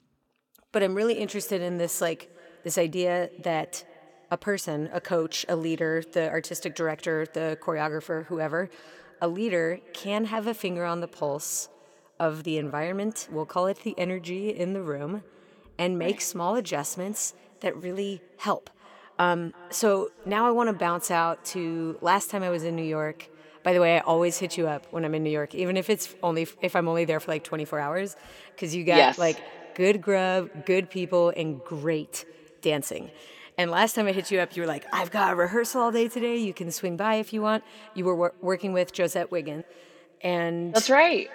but i'm really interested in this like this idea that a person a coach a leader the artistic director the choreographer whoever a leader can have a finger on the pulse of the environment we'll call it the energy in the room and make right. small adjustments that really help um, so now i want to bounce out to last time i was in new york by the way i always hit you up when i'm in new york even if it's only if i'm only there for like 24 hours because you got yes. like good grub good people and great Dancing, and last time I hit you up, you were like, "I've got a rehearsal all day today. You can swing by if you want." You were wor- working with Josette Wiggins, and that's right.